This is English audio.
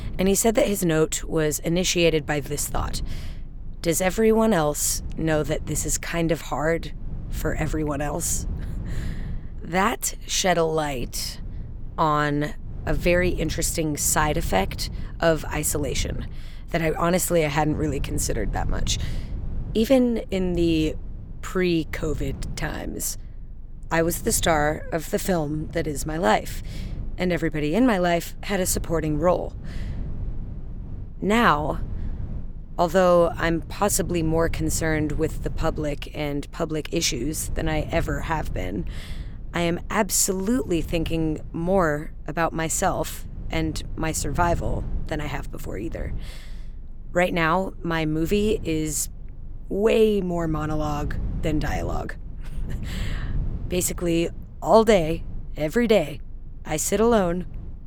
and he said that his note was initiated by this thought does everyone else know that this is kind of hard for everyone else that shed a light on a very interesting side effect of isolation that I honestly I hadn't really considered that much. Even in the pre COVID times, I was the star of the film that is my life, and everybody in my life had a supporting role. Now, although I'm possibly more concerned with the public and public issues than I ever have been, I am absolutely thinking more about myself and my survival than I have before either. Right now, my movie is way more monologue than dialogue. Basically, all day, every day, I sit alone